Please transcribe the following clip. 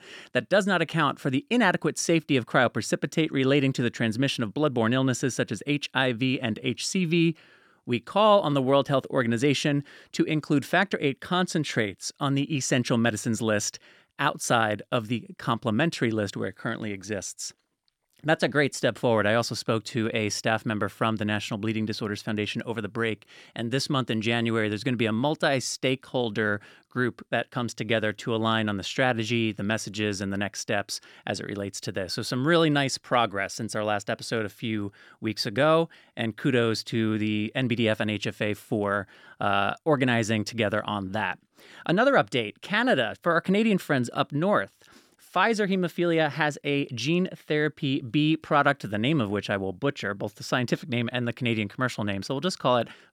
that does not account for the inadequate safety of cryoprecipitate relating to the transmission of bloodborne illnesses such as HIV and HCV we call on the World Health Organization to include factor 8 concentrates on the essential medicines list outside of the complementary list where it currently exists that's a great step forward. I also spoke to a staff member from the National Bleeding Disorders Foundation over the break. And this month in January, there's going to be a multi stakeholder group that comes together to align on the strategy, the messages, and the next steps as it relates to this. So, some really nice progress since our last episode a few weeks ago. And kudos to the NBDF and HFA for uh, organizing together on that. Another update Canada, for our Canadian friends up north pfizer hemophilia has a gene therapy b product the name of which i will butcher both the scientific name and the canadian commercial name so we'll just call it